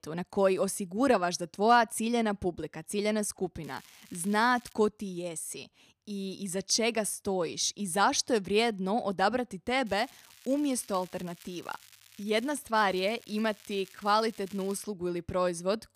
na koji osiguravaš da tvoja ciljena publika, ciljena skupina zna tko ti jesi i iza čega stojiš i zašto je vrijedno odabrati tebe umjesto alternativa. Jedna stvar je imati kvalitetnu uslugu ili proizvod